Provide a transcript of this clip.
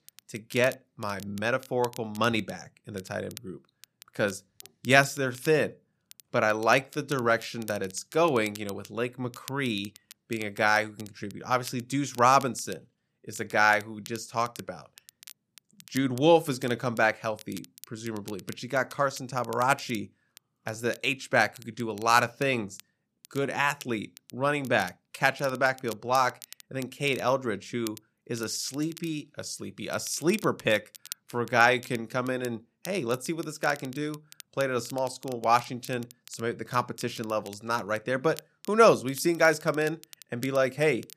to get my metaphorical money back in the tight end group because yes they're thin but I like the direction that it's going, you know, with Lake McCree being a guy who can contribute. Obviously, Deuce Robinson is a guy who we just talked about. Jude Wolf is going to come back healthy, presumably. But you got Carson tavarachi as the H-back who could do a lot of things. Good athlete, running back, catch out of the backfield block, and then Kate Eldridge, who is a sleepy, a sleepy, a sleeper pick for a guy who can come in and hey, let's see what this guy can do. Played at a small school in Washington. So, maybe the competition level is not right there, but who knows? We've seen guys come in and be like, hey,